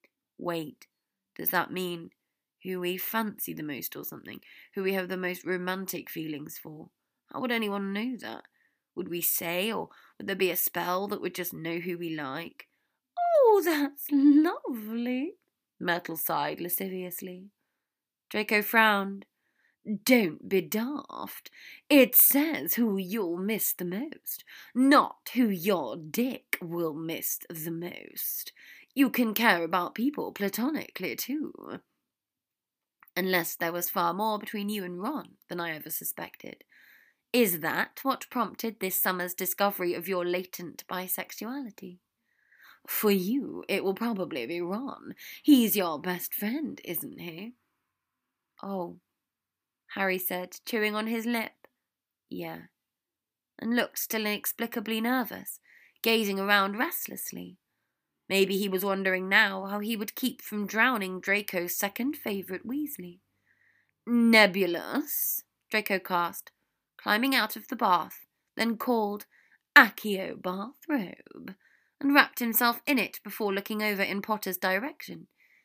Wait, does that mean. Who we fancy the most, or something, who we have the most romantic feelings for. How would anyone know that? Would we say, or would there be a spell that would just know who we like? Oh, that's lovely, Myrtle sighed lasciviously. Draco frowned. Don't be daft. It says who you'll miss the most, not who your dick will miss the most. You can care about people platonically, too. Unless there was far more between you and Ron than I ever suspected. Is that what prompted this summer's discovery of your latent bisexuality? For you, it will probably be Ron. He's your best friend, isn't he? Oh, Harry said, chewing on his lip. Yeah, and looked still inexplicably nervous, gazing around restlessly. Maybe he was wondering now how he would keep from drowning Draco's second favorite Weasley. Nebulous. Draco cast, climbing out of the bath. Then called, Accio bathrobe," and wrapped himself in it before looking over in Potter's direction.